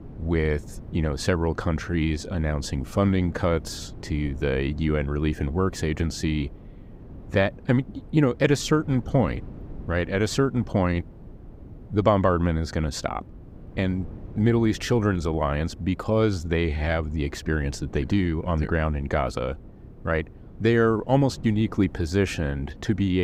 with you know several countries announcing funding cuts to the UN Relief and Works Agency that I mean you know at a certain point right at a certain point the bombardment is going to stop and Middle East Children's Alliance because they have the experience that they do on the ground in Gaza right they're almost uniquely positioned to be